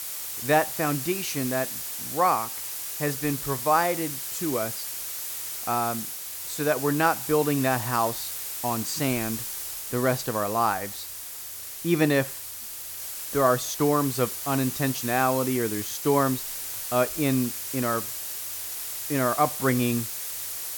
that foundation, that rock has been provided to us um, so that we're not building that house on sand the rest of our lives, even if. There are storms of unintentionality, or there's storms uh, in in our in our upbringing,